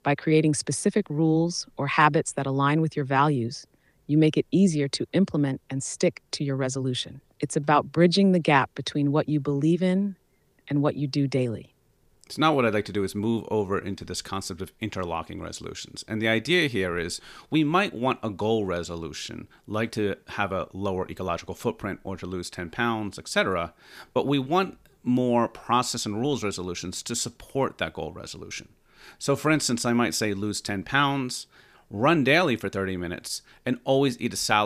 by creating specific rules or habits that align with your values you make it easier to implement and stick to your resolution it's about bridging the gap between what you believe in and what you do daily so now what i'd like to do is move over into this concept of interlocking resolutions and the idea here is we might want a goal resolution like to have a lower ecological footprint or to lose 10 pounds etc but we want more process and rules resolutions to support that goal resolution so for instance i might say lose 10 pounds Run daily for 30 minutes and always eat a